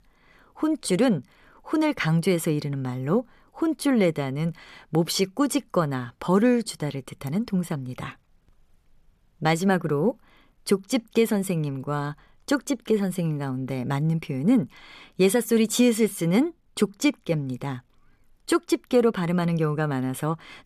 혼줄은 혼을 강조해서 이르는 말로 혼쭐내다는 몹시 꾸짖거나 벌을 주다를 뜻하는 동사입니다. 마지막으로 족집게 선생님과 족집게 선생님 가운데 맞는 표현은 예사소리 지읒을 쓰는 족집게입니다. 족집게로 발음하는 경우가 많아서